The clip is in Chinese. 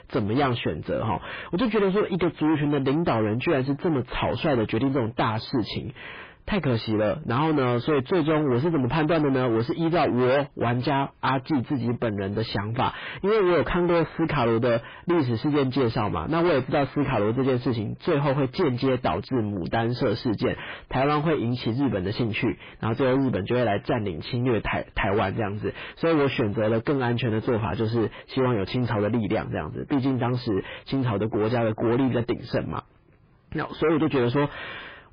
怎么样选择哈。我就觉得说，一个族群的领导人，居然是这么草率的决定这种大事情。太可惜了，然后呢？所以最终我是怎么判断的呢？我是依照我玩家阿继、啊、自己本人的想法，因为我有看过斯卡罗的历史事件介绍嘛，那我也知道斯卡罗这件事情最后会间接导致牡丹社事件，台湾会引起日本的兴趣，然后最后日本就会来占领侵略台台湾这样子，所以我选择了更安全的做法，就是希望有清朝的力量这样子，毕竟当时清朝的国家的国力比较鼎盛嘛，那所以我就觉得说。